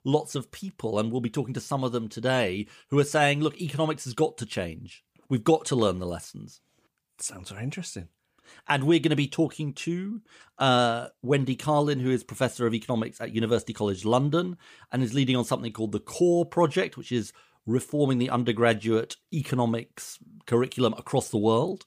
lots of people and we'll be talking to some of them today who are saying look economics has got to change we've got to learn the lessons sounds very interesting and we're going to be talking to uh, Wendy Carlin, who is Professor of Economics at University College London and is leading on something called the CORE Project, which is reforming the undergraduate economics curriculum across the world